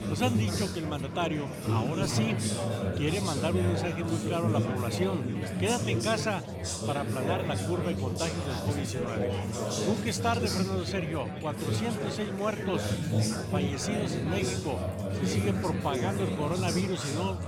Nos han dicho que el mandatario ahora sí quiere mandar un mensaje muy claro a la población. Quédate en casa para aplanar la curva de contagios del COVID-19. Nunca es tarde, Fernando Sergio. 406 muertos fallecidos en México. Se sigue propagando el coronavirus. Y no,